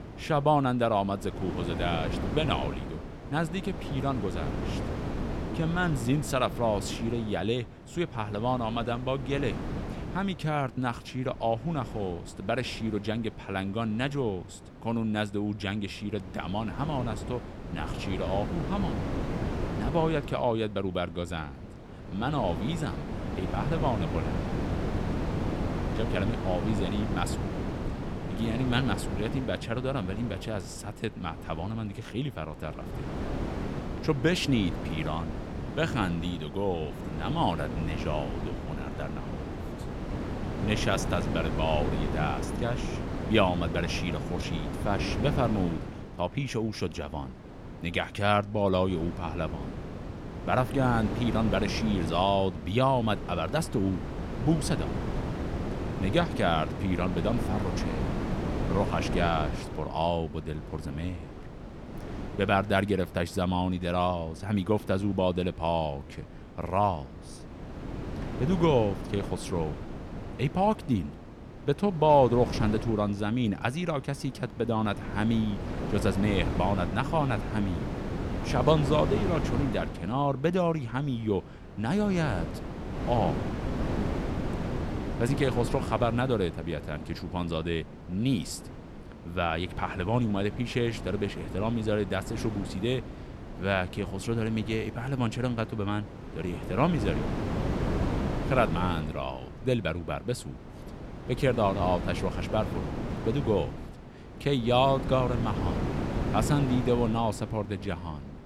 شبان در آمد ز کوه و زدشت به و نزدیک پیران گذشت که من زین سرفراز شیر یله سوی پهلوان آمدم با گله همی کرد نخچیر آهو نخوست بر شیر و جنگ پلنگان نجست کنون نزد او جنگ شیر دمان همان است و نخچیر آهو همان نباید که آید بر او برگازند من آویزم ای پهلوان بلند اینجا کلمه آویز یعنی مسئول میگه یعنی من مسئولیت این بچه رو دارم ولی این بچه از سطح معتوان من دیگه خیلی فراتر رفته چو بشنید پیران بخندید و گفت نماند نژاد و هنر در نهفت نشست از بر باره دستکش بیامد بر شیر خورشید فش بفرمود تا پیش او شد جوان نگه کرد بالای او پهلوان برافگند پیران بر شیر زاد بیامد آمد ابر دست او بوسه داد نگه کرد پیران بدان فر و چهر رخش گشت پر آب و دل پر زمیر به در گرفتش زمانی دراز همی گفت از او با دل پاک راز به گفت که خسرو ای پاک دین به تو باد رخشنده توران زمین از را کسی کت بداند همی جز از مهرباند نخواند همی شبانزاده ای را چونین در کنار بداری همی و نیاید آر پس اینکه خسرو خبر نداره طبیعتا که چوبانزاده نیست و یک پهلوانی اومده پیشش داره بهش احترام میذاره دستش رو بوسیده و که خسرو داره میگه ای پهلوان چرا انقدر تو به من داری احترام میذاری خردمند را دل برو بر بسوخت به کردار آتش رو خشبر فروخت بدو گفت که یادگار مهان پسندیده و ناسپرد جهان